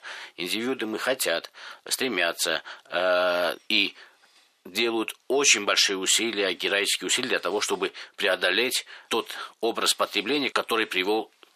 индивиды мы хотят, стремятся э, и делают очень большие усилия, героические усилия для того, чтобы преодолеть тот образ потребления, который привел